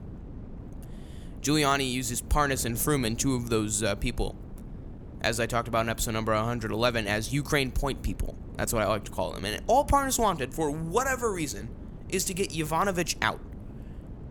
Giuliani uses Parnas and Fruman, two of those uh, people, as I talked about in episode number 111, as Ukraine point people. That's what I like to call them. And all Parnas wanted, for whatever reason, is to get Ivanovich out